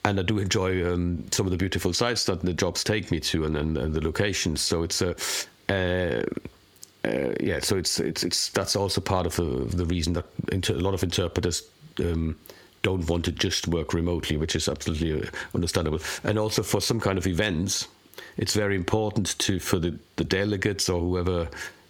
and I do enjoy um, some of the beautiful sites that the jobs take me to, and, and, and the locations. So it's a, uh, uh, uh, yeah. So it's, it's it's that's also part of uh, the reason that inter- a lot of interpreters um, don't want to just work remotely, which is absolutely understandable. And also for some kind of events, it's very important to for the, the delegates or whoever.